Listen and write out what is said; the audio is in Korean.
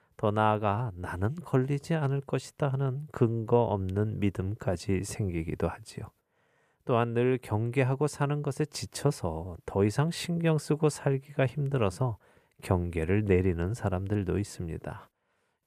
더 나아가 나는 걸리지 않을 것이다 하는 근거 없는 믿음까지 생기기도 하지요. 또한 늘 경계하고 사는 것에 지쳐서 더 이상 신경 쓰고 살기가 힘들어서 경계를 내리는 사람들도 있습니다.